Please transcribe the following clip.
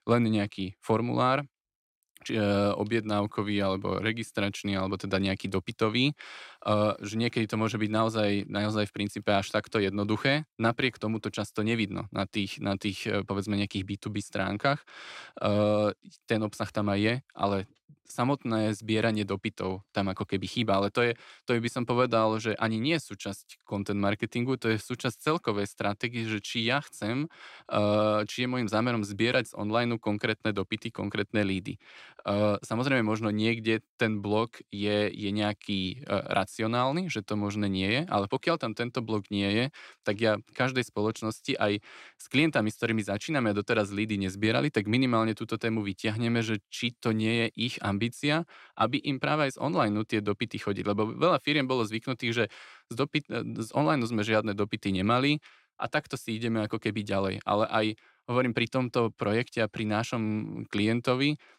len nejaký formulár, či objednávkový alebo registračný alebo teda nejaký dopytový. Niekedy to môže byť naozaj, naozaj v princípe až takto jednoduché. Napriek tomu to často nevidno na tých, na tých povedzme nejakých B2B stránkach. Ten obsah tam aj je, ale samotné zbieranie dopytov, tam ako keby chýba, ale to je, to by som povedal, že ani nie súčasť content marketingu, to je súčasť celkovej stratégie, že či ja chcem, či je môjim zámerom zbierať z online konkrétne dopity, konkrétne lídy. Samozrejme možno niekde ten blok je, je nejaký racionálny, že to možno nie je, ale pokiaľ tam tento blok nie je, tak ja v každej spoločnosti aj s klientami, s ktorými začíname a doteraz lídy nezbierali, tak minimálne túto tému vyťahneme, že či to nie je ich ambícia, aby im práve aj z onlineu tie dopity chodili. Lebo veľa firiem bolo zvyknutých, že z, z online sme žiadne dopity nemali a takto si ideme ako keby ďalej. Ale aj hovorím, pri tomto projekte a pri našom klientovi